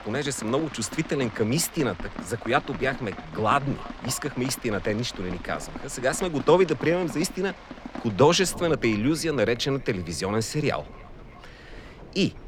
понеже съм много чувствителен към истината, за която бяхме гладни, искахме истината те нищо не ни казваха, сега сме готови да приемем за истина художествената иллюзия, наречена телевизионен сериал. И